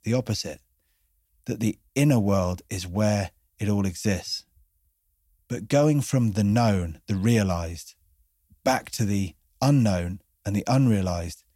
the opposite that the inner world is where it all exists. But going from the known, the realized, back to the unknown and the unrealized,